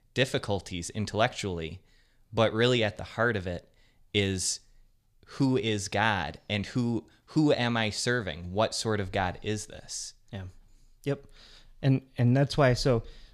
difficulties intellectually but really at the heart of it is who is god and who, who am i serving what sort of god is this yeah. yep and and that's why so